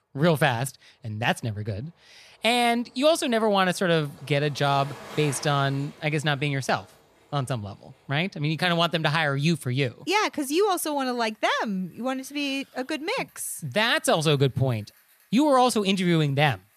real fast. And that's never good. And you also never want to sort of get a job based on, I guess, not being yourself. On some level, right? I mean, you kind of want them to hire you for you. Yeah, because you also want to like them. You want it to be a good mix. That's also a good point. You are also interviewing them,